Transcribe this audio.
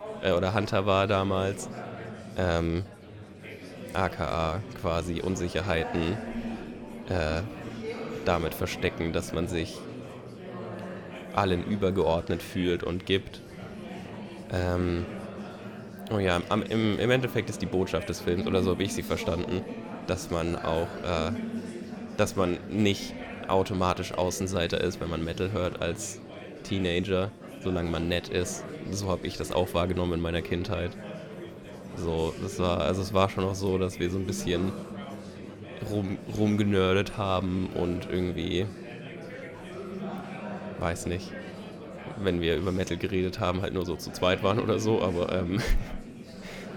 äh, oder Hunter war damals, ähm, aka quasi Unsicherheiten. Äh, damit verstecken, dass man sich allen übergeordnet fühlt und gibt. Ähm, oh ja, im, im Endeffekt ist die Botschaft des Films, oder so habe ich sie verstanden, dass man auch, äh, dass man nicht automatisch Außenseiter ist, wenn man Metal hört als Teenager, solange man nett ist. So habe ich das auch wahrgenommen in meiner Kindheit. So, das war, also es war schon noch so, dass wir so ein bisschen Rum, rumgenerdet haben und irgendwie weiß nicht, wenn wir über Metal geredet haben, halt nur so zu zweit waren oder so, aber ähm,